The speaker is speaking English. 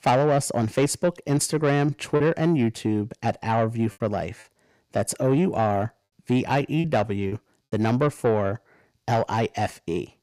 Follow us on Facebook, Instagram, Twitter, and YouTube at Our View for Life. That's O-U-R-V-I-E-W the number four L-I-F-E.